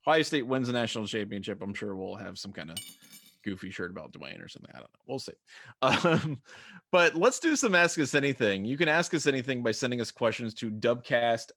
Ohio State wins the national championship. I'm sure we'll have some kind of... Goofy shirt about Dwayne or something. I don't know. We'll see. Um, but let's do some. Ask us anything. You can ask us anything by sending us questions to dubcast